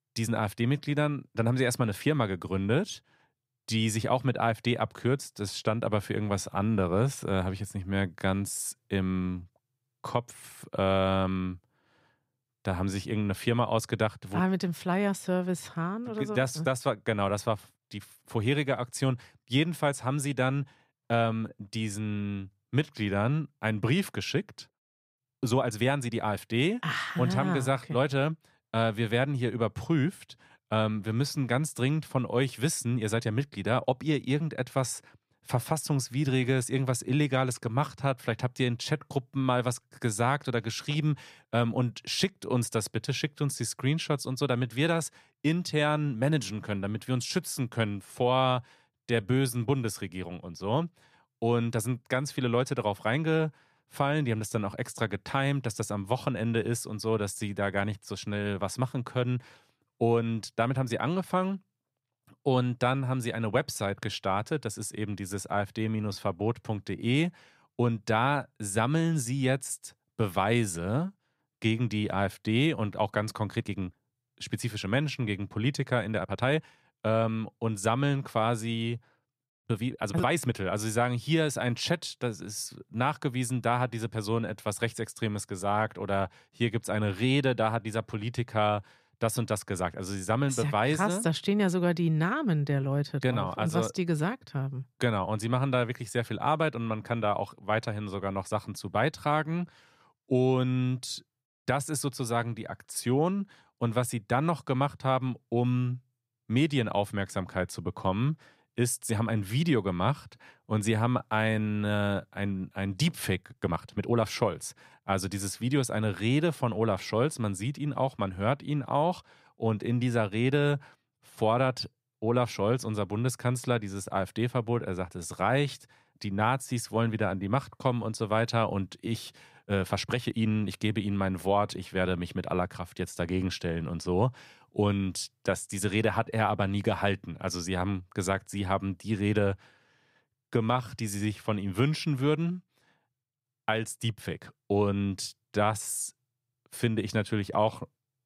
diesen AfD-Mitgliedern, dann haben sie erstmal eine Firma gegründet die sich auch mit AfD abkürzt. Das stand aber für irgendwas anderes. Äh, Habe ich jetzt nicht mehr ganz im Kopf. Ähm, da haben sich irgendeine Firma ausgedacht. War ah, mit dem Flyer Service Hahn oder das, so? Das war, genau, das war die vorherige Aktion. Jedenfalls haben sie dann ähm, diesen Mitgliedern einen Brief geschickt, so als wären sie die AfD Aha, und haben gesagt, okay. Leute, äh, wir werden hier überprüft. Wir müssen ganz dringend von euch wissen, ihr seid ja Mitglieder, ob ihr irgendetwas verfassungswidriges, irgendwas Illegales gemacht habt. Vielleicht habt ihr in Chatgruppen mal was gesagt oder geschrieben und schickt uns das bitte, schickt uns die Screenshots und so, damit wir das intern managen können, damit wir uns schützen können vor der bösen Bundesregierung und so. Und da sind ganz viele Leute darauf reingefallen, die haben das dann auch extra getimed, dass das am Wochenende ist und so, dass sie da gar nicht so schnell was machen können. Und damit haben sie angefangen und dann haben sie eine Website gestartet. Das ist eben dieses afd-verbot.de. Und da sammeln sie jetzt Beweise gegen die AfD und auch ganz konkret gegen spezifische Menschen, gegen Politiker in der Partei ähm, und sammeln quasi. Bewie- also, also Beweismittel. Also sie sagen, hier ist ein Chat, das ist nachgewiesen. Da hat diese Person etwas rechtsextremes gesagt. Oder hier gibt es eine Rede, da hat dieser Politiker das und das gesagt. Also sie sammeln das ist Beweise. Ja krass, da stehen ja sogar die Namen der Leute genau, drauf, und also, was die gesagt haben. Genau. Und sie machen da wirklich sehr viel Arbeit und man kann da auch weiterhin sogar noch Sachen zu beitragen. Und das ist sozusagen die Aktion. Und was sie dann noch gemacht haben, um Medienaufmerksamkeit zu bekommen ist, sie haben ein Video gemacht und sie haben ein, äh, ein, ein Deepfake gemacht mit Olaf Scholz. Also dieses Video ist eine Rede von Olaf Scholz. Man sieht ihn auch, man hört ihn auch. Und in dieser Rede fordert Olaf Scholz, unser Bundeskanzler, dieses AfD-Verbot. Er sagt, es reicht, die Nazis wollen wieder an die Macht kommen und so weiter. Und ich. Verspreche Ihnen, ich gebe Ihnen mein Wort, ich werde mich mit aller Kraft jetzt dagegen stellen und so. Und das, diese Rede hat er aber nie gehalten. Also Sie haben gesagt, Sie haben die Rede gemacht, die Sie sich von ihm wünschen würden, als Deepfake. Und das finde ich natürlich auch